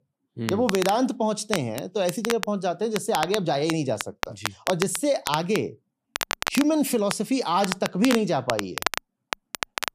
जब वो वेदांत पहुंचते हैं तो ऐसी जगह पहुंच जाते हैं जिससे आगे अब जाए ही नहीं जा सकता और जिससे आगे ह्यूमन फिलोसफी आज तक भी नहीं जा पाई है